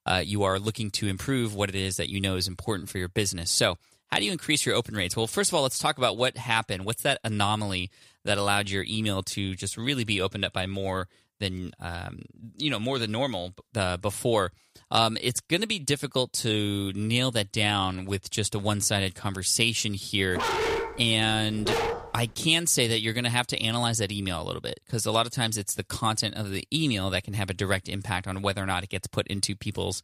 uh, you are looking to improve what it is that you know is important for your business. So how do you increase your open rates well first of all let's talk about what happened what's that anomaly that allowed your email to just really be opened up by more than um, you know more than normal uh, before um, it's going to be difficult to nail that down with just a one-sided conversation here and i can say that you're going to have to analyze that email a little bit because a lot of times it's the content of the email that can have a direct impact on whether or not it gets put into people's